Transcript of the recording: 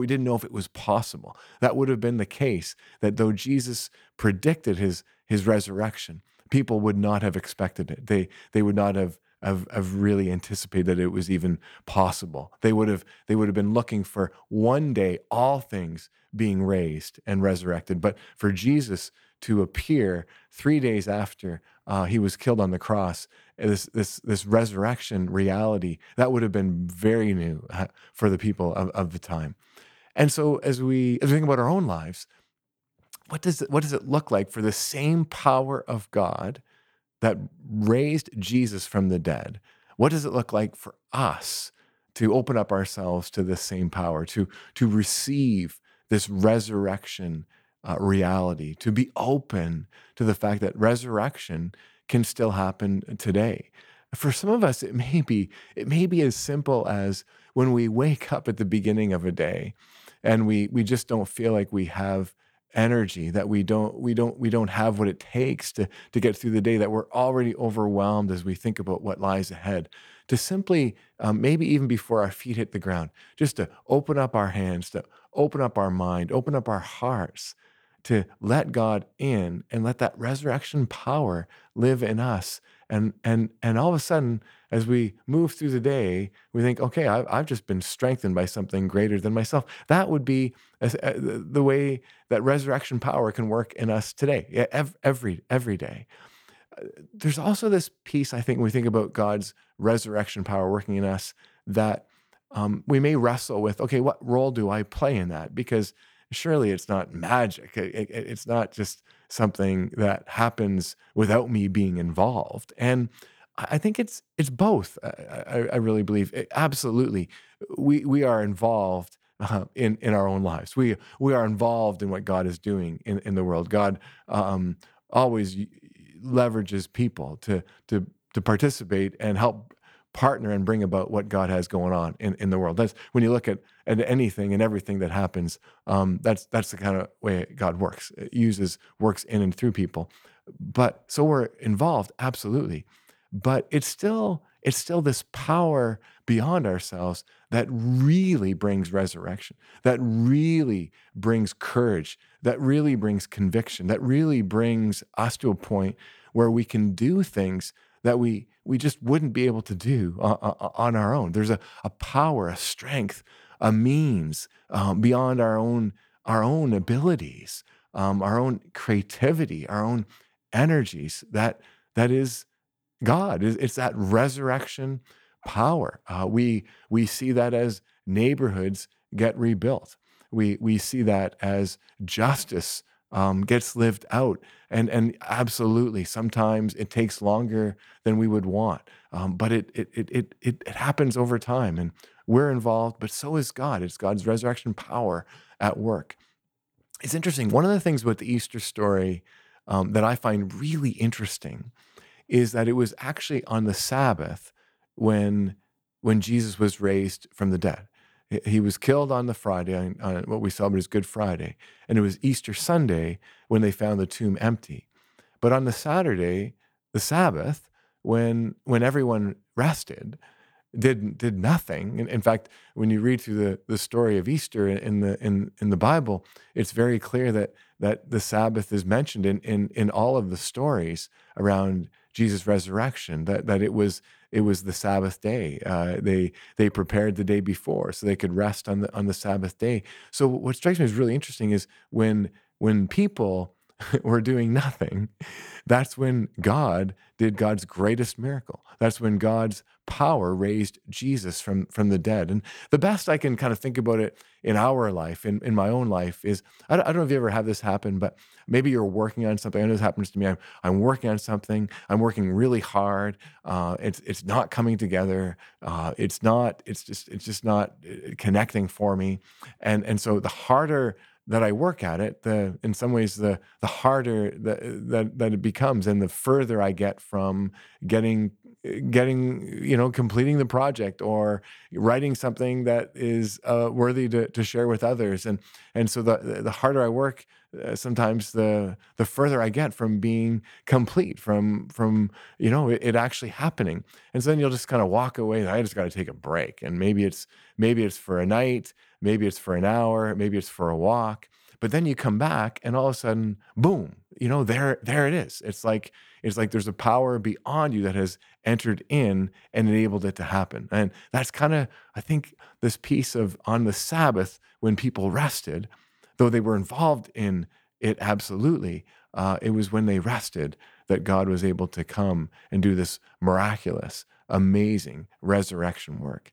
we didn't know if it was possible. That would have been the case that though Jesus predicted his, his resurrection, people would not have expected it they they would not have, have, have really anticipated that it was even possible they would have they would have been looking for one day all things being raised and resurrected but for Jesus to appear three days after uh, he was killed on the cross this this this resurrection reality that would have been very new for the people of, of the time and so as we, as we think about our own lives, what does, it, what does it look like for the same power of God that raised Jesus from the dead? What does it look like for us to open up ourselves to the same power, to, to receive this resurrection uh, reality, to be open to the fact that resurrection can still happen today? For some of us, it may be, it may be as simple as when we wake up at the beginning of a day and we we just don't feel like we have energy that we don't we don't we don't have what it takes to, to get through the day that we're already overwhelmed as we think about what lies ahead. To simply um, maybe even before our feet hit the ground, just to open up our hands to open up our mind, open up our hearts, to let God in and let that resurrection power live in us and and and all of a sudden as we move through the day we think okay i I've, I've just been strengthened by something greater than myself that would be the way that resurrection power can work in us today every every, every day there's also this piece i think when we think about god's resurrection power working in us that um, we may wrestle with okay what role do i play in that because surely it's not magic it, it, it's not just something that happens without me being involved and i think it's it's both i, I really believe it, absolutely we we are involved uh, in in our own lives we we are involved in what god is doing in, in the world god um, always leverages people to to to participate and help partner and bring about what God has going on in, in the world. That's when you look at, at anything and everything that happens, um, that's that's the kind of way God works, it uses works in and through people. But so we're involved, absolutely. But it's still it's still this power beyond ourselves that really brings resurrection, that really brings courage, that really brings conviction, that really brings us to a point where we can do things that we we just wouldn't be able to do uh, uh, on our own. There's a, a power, a strength, a means um, beyond our own our own abilities, um, our own creativity, our own energies that that is God it's that resurrection power. Uh, we, we see that as neighborhoods get rebuilt. We, we see that as justice, um, gets lived out and, and absolutely. sometimes it takes longer than we would want. Um, but it, it, it, it, it happens over time and we're involved, but so is God. It's God's resurrection power at work. It's interesting. One of the things with the Easter story um, that I find really interesting is that it was actually on the Sabbath when, when Jesus was raised from the dead. He was killed on the Friday on what we celebrate as Good Friday, and it was Easter Sunday when they found the tomb empty. But on the Saturday, the Sabbath, when when everyone rested, did did nothing. In fact, when you read through the, the story of Easter in the in in the Bible, it's very clear that, that the Sabbath is mentioned in in in all of the stories around Jesus' resurrection. That that it was it was the sabbath day uh, they, they prepared the day before so they could rest on the, on the sabbath day so what strikes me as really interesting is when when people we're doing nothing that's when god did god's greatest miracle that's when god's power raised jesus from, from the dead and the best i can kind of think about it in our life in, in my own life is i don't, I don't know if you ever have this happen but maybe you're working on something i know this happens to me i'm, I'm working on something i'm working really hard uh, it's, it's not coming together uh, it's not it's just it's just not connecting for me and and so the harder that I work at it the in some ways the the harder that that, that it becomes and the further i get from getting Getting you know completing the project or writing something that is uh, worthy to, to share with others and and so the the harder I work uh, sometimes the the further I get from being complete from from you know it, it actually happening and so then you'll just kind of walk away and I just got to take a break and maybe it's maybe it's for a night maybe it's for an hour maybe it's for a walk. But then you come back, and all of a sudden, boom! You know, there, there it is. It's like it's like there's a power beyond you that has entered in and enabled it to happen. And that's kind of, I think, this piece of on the Sabbath when people rested, though they were involved in it absolutely, uh, it was when they rested that God was able to come and do this miraculous, amazing resurrection work.